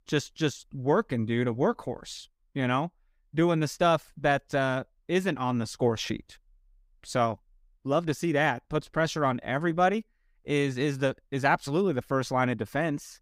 just just working, dude, a workhorse, you know, doing the stuff that uh, isn't on the score sheet. So love to see that puts pressure on everybody. Is, is the is absolutely the first line of defense